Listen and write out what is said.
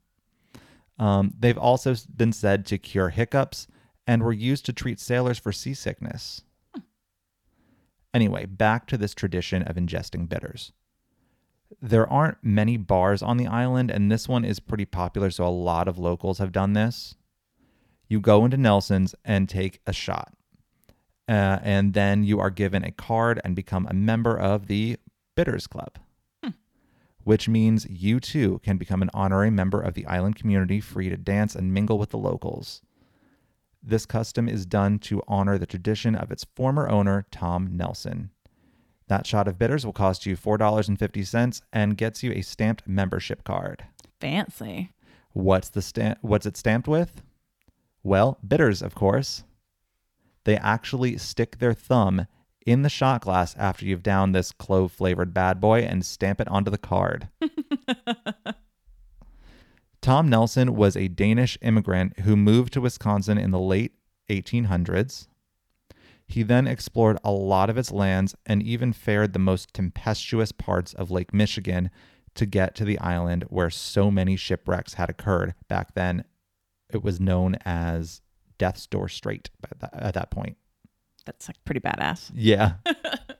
Um, they've also been said to cure hiccups and were used to treat sailors for seasickness. Anyway, back to this tradition of ingesting bitters. There aren't many bars on the island, and this one is pretty popular, so a lot of locals have done this. You go into Nelson's and take a shot, uh, and then you are given a card and become a member of the Bitters Club. Which means you too can become an honorary member of the island community free to dance and mingle with the locals. This custom is done to honor the tradition of its former owner, Tom Nelson. That shot of bitters will cost you four dollars and fifty cents and gets you a stamped membership card. Fancy. What's the stamp what's it stamped with? Well, bitters, of course. They actually stick their thumb. In the shot glass, after you've downed this clove flavored bad boy and stamp it onto the card. Tom Nelson was a Danish immigrant who moved to Wisconsin in the late 1800s. He then explored a lot of its lands and even fared the most tempestuous parts of Lake Michigan to get to the island where so many shipwrecks had occurred. Back then, it was known as Death's Door Strait at that point. That's like pretty badass. Yeah.